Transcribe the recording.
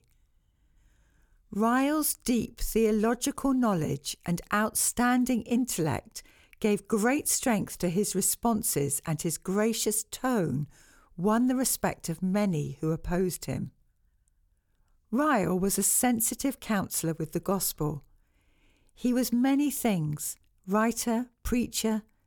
Ryle's deep theological knowledge and outstanding intellect gave great strength to his responses, and his gracious tone won the respect of many who opposed him. Ryle was a sensitive counsellor with the gospel. He was many things, writer, preacher,